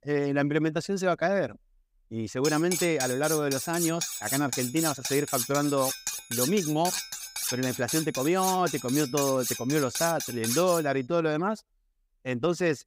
eh, la implementación se va a caer y seguramente a lo largo de los años acá en Argentina vas a seguir facturando lo mismo pero la inflación te comió te comió todo te comió los sats el dólar y todo lo demás entonces